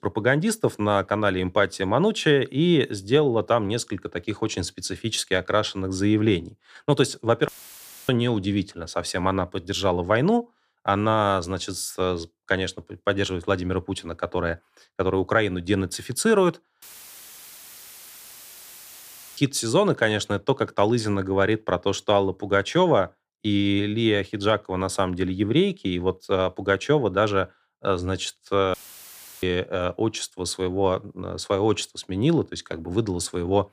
пропагандистов на канале Эмпатия Манучи» и сделала там несколько таких очень специфически окрашенных заявлений. Ну, то есть, во-первых, что не удивительно, совсем она поддержала войну. Она, значит, с, конечно, поддерживает Владимира Путина, которая, которая Украину денацифицирует. хит сезона, конечно, это то, как Талызина говорит про то, что Алла Пугачева и Лия Хиджакова на самом деле еврейки. И вот Пугачева даже значит отчество своего свое отчество сменила, то есть, как бы, выдала своего